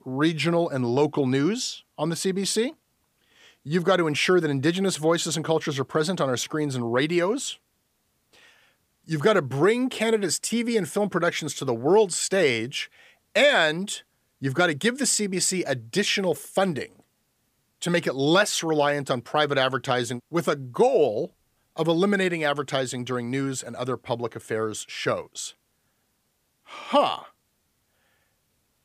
regional, and local news on the CBC. You've got to ensure that Indigenous voices and cultures are present on our screens and radios. You've got to bring Canada's TV and film productions to the world stage and you've got to give the CBC additional funding to make it less reliant on private advertising with a goal of eliminating advertising during news and other public affairs shows. Huh.